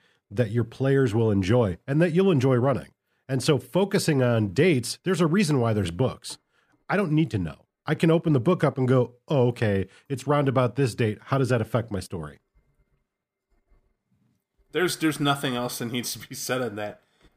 that your players will enjoy and that you'll enjoy running and so focusing on dates there's a reason why there's books I don't need to know. I can open the book up and go. Oh, okay, it's round about this date. How does that affect my story? There's there's nothing else that needs to be said on that.